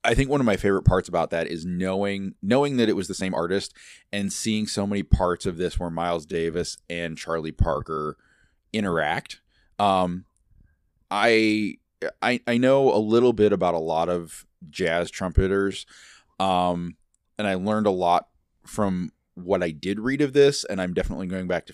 i think one of my favorite parts about that is knowing knowing that it was the same artist and seeing so many parts of this where miles davis and charlie parker interact um, i I, I know a little bit about a lot of jazz trumpeters. Um, and I learned a lot from what I did read of this, and I'm definitely going back to